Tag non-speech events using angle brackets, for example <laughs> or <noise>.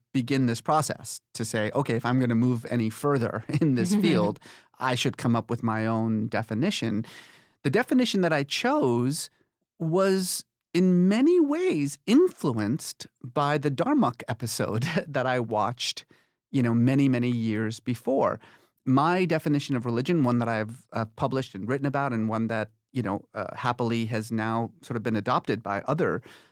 begin this process to say okay if i'm going to move any further in this <laughs> field i should come up with my own definition the definition that i chose was in many ways influenced by the dharmak episode that i watched you know many many years before my definition of religion one that i've uh, published and written about and one that you know uh, happily has now sort of been adopted by other